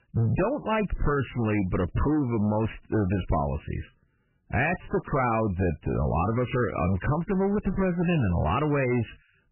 don't like personally but approve of most of his policies that's the crowd that a lot of us are uncomfortable with the president in a lot of ways